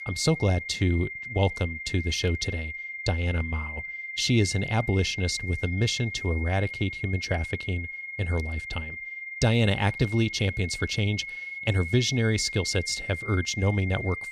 I'm so glad to welcome to the show today Diana Mao. She is an abolitionist with a mission to eradicate human trafficking in her lifetime. Diana actively champions for change, and her visionary skill sets have urged Nomi Network